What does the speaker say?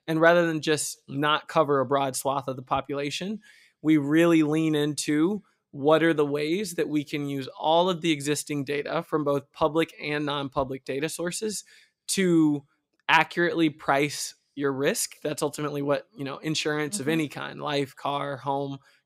and rather than just not cover a broad swath of the population we really lean into what are the ways that we can use all of the existing data from both public and non-public data sources to accurately price your risk that's ultimately what you know insurance of any kind life car home